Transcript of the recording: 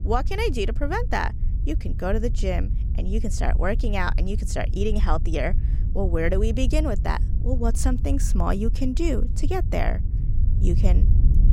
what can I do to prevent that? You can go to the gym and you can start working out and you can start eating healthier. Well, where do we begin with that? Well, what's something small you can do to get there? You can